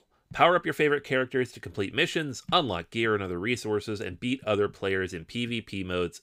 Power up your favorite characters to complete missions, unlock gear and other resources, and beat other players in PVP modes